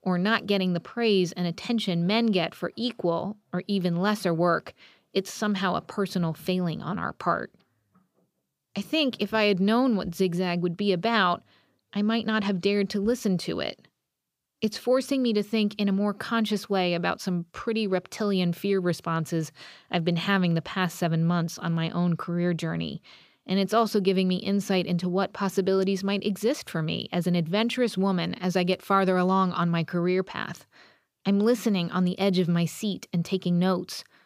or not getting the praise and attention men get for equal or even lesser work, it's somehow a personal failing on our part. I think if I had known what Zigzag would be about, I might not have dared to listen to it. It's forcing me to think in a more conscious way about some pretty reptilian fear responses I've been having the past 7 months on my own career journey and it's also giving me insight into what possibilities might exist for me as an adventurous woman as I get farther along on my career path. I'm listening on the edge of my seat and taking notes.